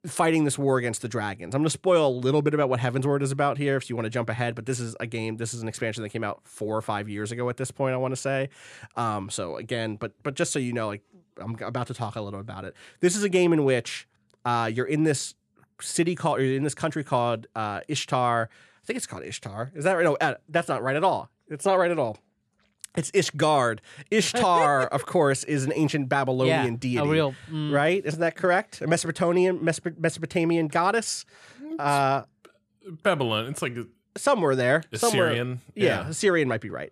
fighting this war against the dragons i'm going to spoil a little bit about what heavensward is about here if you want to jump ahead but this is a game this is an expansion that came out four or five years ago at this point i want to say um, so again but but just so you know like I'm about to talk a little about it. This is a game in which uh, you're in this city called, you in this country called uh, Ishtar. I think it's called Ishtar. Is that right? No, uh, that's not right at all. It's not right at all. It's Ishgard. Ishtar, of course, is an ancient Babylonian yeah, deity, a real, right? Mm. Isn't that correct? A Mesopotamian, Mesopotamian goddess. It's uh, B- Babylon. It's like a, somewhere there, Syrian. Yeah, yeah. Syrian might be